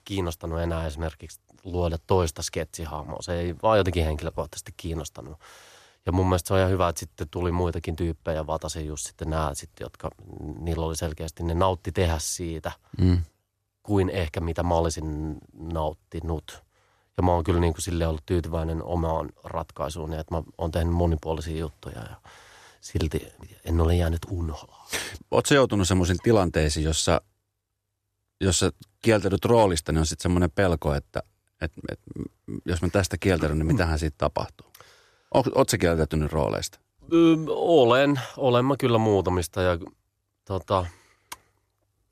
kiinnostanut enää esimerkiksi luoda toista sketsihahmoa. Se ei vaan jotenkin henkilökohtaisesti kiinnostanut. Ja mun mielestä se on ihan hyvä, että sitten tuli muitakin tyyppejä, vaatasin just sitten nämä, sitten, jotka niillä oli selkeästi, ne nautti tehdä siitä, mm. kuin ehkä mitä mä olisin nauttinut. Ja mä oon kyllä niin kuin sille ollut tyytyväinen omaan ratkaisuun, että mä oon tehnyt monipuolisia juttuja ja silti en ole jäänyt unholla. Oot se joutunut sellaisiin tilanteisiin, jossa, jossa kieltäydyt roolista, niin on sitten semmoinen pelko, että, että et, jos mä tästä kieltäydyn, niin mitähän siitä tapahtuu? Oletko kieltäytynyt rooleista? Ö, olen. Olen mä kyllä muutamista. Ja, tota,